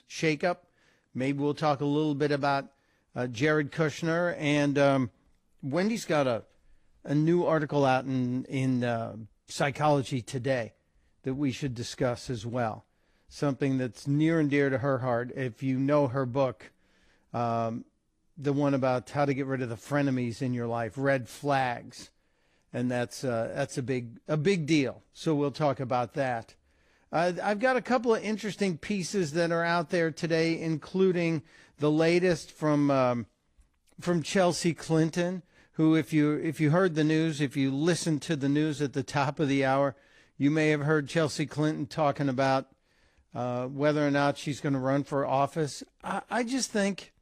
shakeup. Maybe we'll talk a little bit about uh, Jared Kushner and um, Wendy's got a, a new article out in, in uh, psychology today that we should discuss as well. Something that's near and dear to her heart. If you know her book, um, the one about how to get rid of the frenemies in your life, red flags, and that's uh, that's a big a big deal. So we'll talk about that. Uh, I've got a couple of interesting pieces that are out there today, including the latest from um, from Chelsea Clinton. Who, if you if you heard the news, if you listened to the news at the top of the hour, you may have heard Chelsea Clinton talking about uh, whether or not she's going to run for office. I, I just think.